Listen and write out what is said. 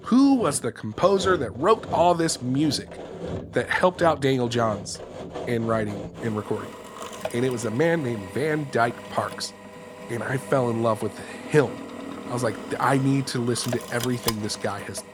who was the composer that wrote all this music that helped out daniel johns in writing and recording and it was a man named van dyke parks and i fell in love with him i was like i need to listen to everything this guy has